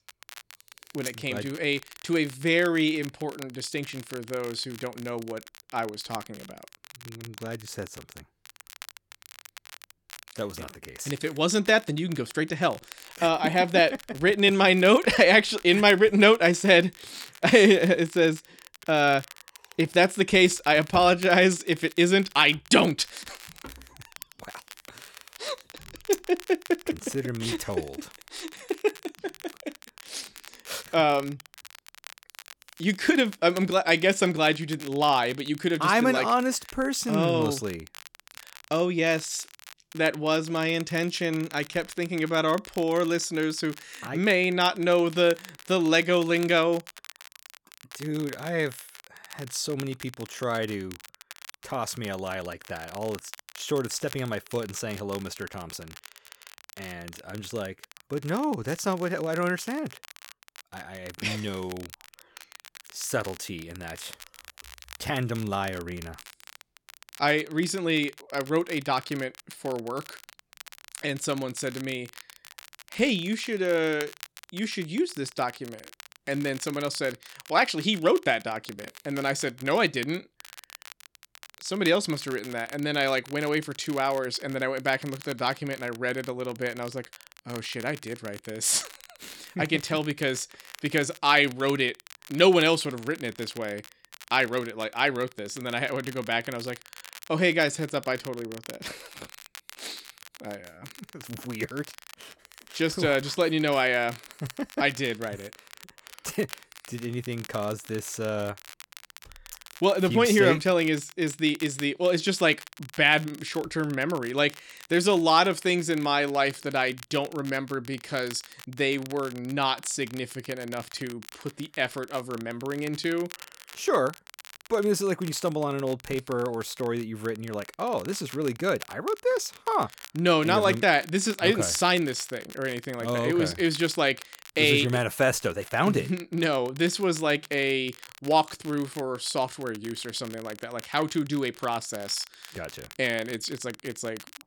When it came to a to a very important distinction for those who don't know what I was talking about, I'm glad you said something. That was and, not the case. And if it wasn't that, then you can go straight to hell. Uh, I have that written in my note. I actually in my written note I said, I, "It says, uh, if that's the case, I apologize. If it isn't, I don't." Well. consider me told. Um, you could have. I'm, I'm glad. I guess I'm glad you didn't lie, but you could have. just I'm been an like, honest person. Oh. Mostly. Oh yes, that was my intention. I kept thinking about our poor listeners who I... may not know the the Lego lingo. Dude, I've had so many people try to toss me a lie like that. All it's sort of stepping on my foot and saying hello, Mr. Thompson, and I'm just like, but no, that's not what I don't understand. I have no subtlety in that tandem lie arena. I recently I wrote a document for work, and someone said to me, "Hey, you should uh, you should use this document." And then someone else said, "Well, actually, he wrote that document." And then I said, "No, I didn't. Somebody else must have written that." And then I like went away for two hours, and then I went back and looked at the document, and I read it a little bit, and I was like, "Oh shit, I did write this." i can tell because because i wrote it no one else would have written it this way i wrote it like i wrote this and then i had to go back and i was like oh hey guys heads up i totally wrote that i uh that's weird just uh just letting you know i uh i did write it did anything cause this uh well the you point say? here i'm telling is is the is the well it's just like bad short-term memory like there's a lot of things in my life that i don't remember because they were not significant enough to put the effort of remembering into sure but i mean this is like when you stumble on an old paper or story that you've written you're like oh this is really good i wrote this huh no you not like rem- that this is okay. i didn't sign this thing or anything like oh, that okay. it was it was just like this a, is your manifesto, they found it. No, this was like a walkthrough for software use or something like that. Like how to do a process. Gotcha. And it's it's like it's like